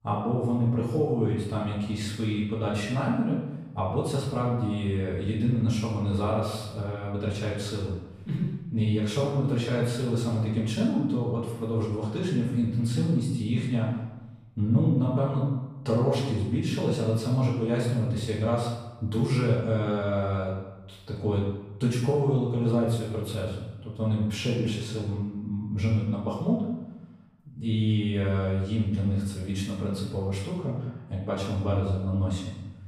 або вони приховують там якісь свої подальші наміри, або це справді єдине на що вони зараз е, витрачають сили. Угу. І якщо вони витрачають сили саме таким чином, то от впродовж двох тижнів інтенсивність їхня. Ну напевно, трошки збільшилось, але це може пояснюватися якраз дуже е, такою точковою локалізацією процесу. Тобто вони ще більше сил женуть на Бахмут, і е, їм для них це вічно принципова штука. Як бачимо, березень на носі,